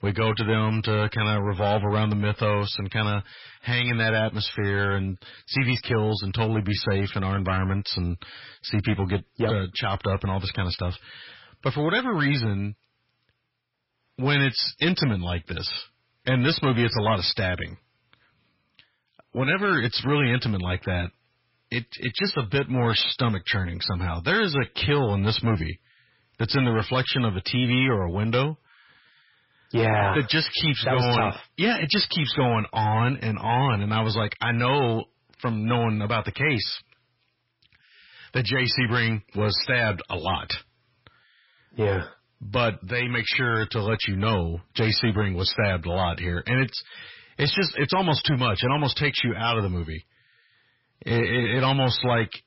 We go to them to kind of revolve around the mythos and kind of hang in that atmosphere and see these kills and totally be safe in our environments and see people get yep. uh, chopped up and all this kind of stuff. But for whatever reason when it's intimate like this, and this movie, it's a lot of stabbing. Whenever it's really intimate like that, it, it's just a bit more stomach churning somehow. There is a kill in this movie that's in the reflection of a TV or a window. Yeah, that just keeps that going. Was tough. Yeah, it just keeps going on and on. And I was like, I know from knowing about the case that J.C. Bring was stabbed a lot. Yeah. But they make sure to let you know Jay Sebring was stabbed a lot here, and it's it's just it's almost too much. It almost takes you out of the movie. It, it, it almost like